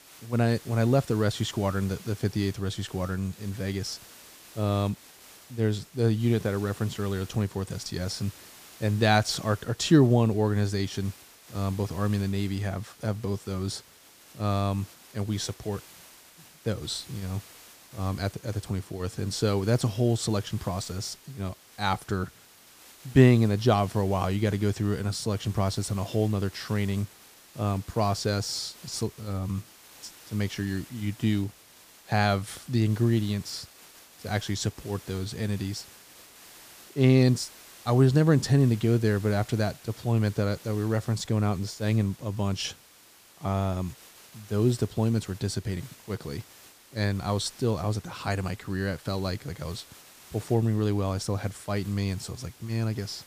i when i left the rescue squadron the, the 58th rescue squadron in, in vegas um, there's the unit that i referenced earlier the 24th sts and and that's our, our tier one organization um, both army and the navy have have both those um and we support those, you know, um at the at the twenty fourth, and so that's a whole selection process, you know, after being in a job for a while, you got to go through it in a selection process and a whole another training um, process, so, um, t- to make sure you you do have the ingredients to actually support those entities. And I was never intending to go there, but after that deployment that I, that we referenced, going out and saying a bunch, um those deployments were dissipating quickly and I was still I was at the height of my career it felt like like I was performing really well I still had fight in me and so I was like man I guess